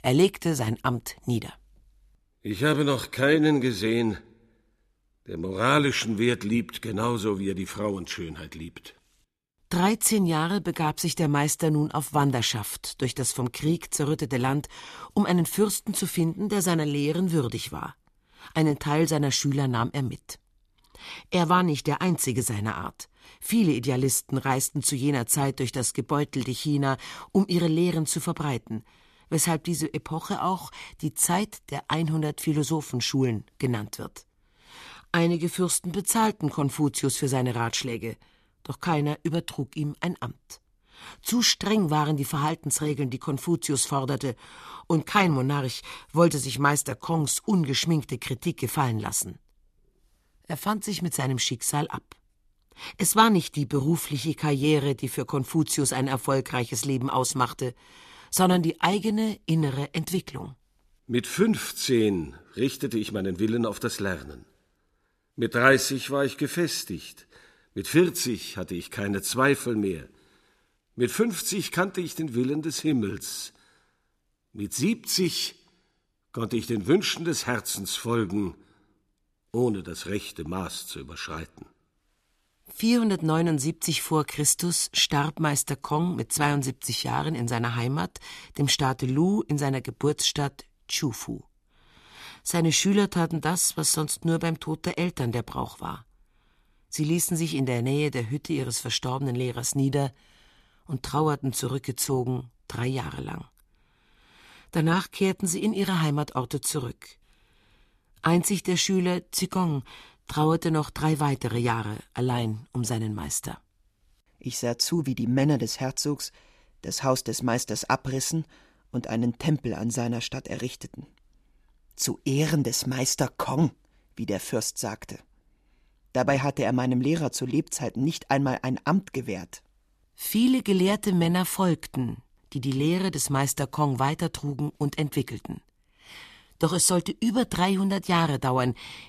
Er legte sein Amt nieder. Ich habe noch keinen gesehen, der moralischen Wert liebt, genauso wie er die Frauenschönheit liebt. 13 Jahre begab sich der Meister nun auf Wanderschaft durch das vom Krieg zerrüttete Land, um einen Fürsten zu finden, der seiner Lehren würdig war. Einen Teil seiner Schüler nahm er mit. Er war nicht der Einzige seiner Art. Viele Idealisten reisten zu jener Zeit durch das gebeutelte China, um ihre Lehren zu verbreiten, weshalb diese Epoche auch die Zeit der 100 Philosophenschulen genannt wird. Einige Fürsten bezahlten Konfuzius für seine Ratschläge doch keiner übertrug ihm ein Amt. Zu streng waren die Verhaltensregeln, die Konfuzius forderte, und kein Monarch wollte sich Meister Kongs ungeschminkte Kritik gefallen lassen. Er fand sich mit seinem Schicksal ab. Es war nicht die berufliche Karriere, die für Konfuzius ein erfolgreiches Leben ausmachte, sondern die eigene innere Entwicklung. Mit fünfzehn richtete ich meinen Willen auf das Lernen. Mit dreißig war ich gefestigt, Mit 40 hatte ich keine Zweifel mehr. Mit 50 kannte ich den Willen des Himmels. Mit 70 konnte ich den Wünschen des Herzens folgen, ohne das rechte Maß zu überschreiten. 479 vor Christus starb Meister Kong mit 72 Jahren in seiner Heimat, dem Staate Lu, in seiner Geburtsstadt Chufu. Seine Schüler taten das, was sonst nur beim Tod der Eltern der Brauch war. Sie ließen sich in der Nähe der Hütte ihres verstorbenen Lehrers nieder und trauerten zurückgezogen drei Jahre lang. Danach kehrten sie in ihre Heimatorte zurück. Einzig der Schüler Zikong trauerte noch drei weitere Jahre allein um seinen Meister. Ich sah zu, wie die Männer des Herzogs das Haus des Meisters abrissen und einen Tempel an seiner Stadt errichteten. »Zu Ehren des Meister Kong«, wie der Fürst sagte. Dabei hatte er meinem Lehrer zu Lebzeiten nicht einmal ein Amt gewährt. Viele gelehrte Männer folgten, die die Lehre des Meister Kong weitertrugen und entwickelten. Doch es sollte über 300 Jahre dauern,